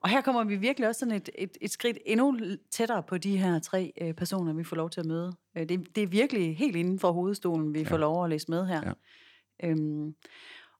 Og her kommer vi virkelig også sådan et, et, et skridt endnu tættere på de her tre personer, vi får lov til at møde. Det, det er virkelig helt inden for hovedstolen, vi får ja. lov at læse med her. Ja. Øhm,